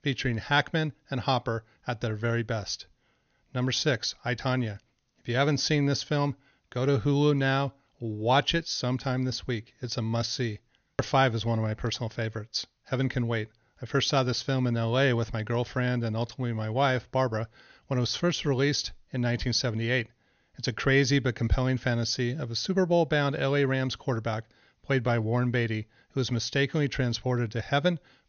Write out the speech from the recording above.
featuring Hackman and Hopper at their very best. Number six, Itania. If you haven't seen this film, go to Hulu now. Watch it sometime this week. It's a must see. Number five is one of my personal favorites Heaven Can Wait. I first saw this film in LA with my girlfriend and ultimately my wife, Barbara, when it was first released in 1978. It's a crazy but compelling fantasy of a Super Bowl-bound L.A. Rams quarterback, played by Warren Beatty, who is mistakenly transported to heaven